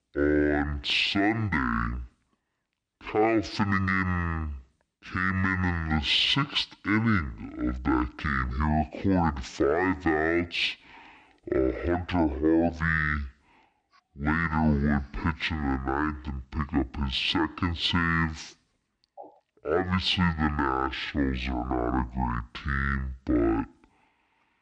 on Sunday, Kyle Finnegan came in in the sixth inning of that game he recorded five outs uh, hunter harvey later would pitch in the ninth and pick up his second save obviously the nationals are not a great team but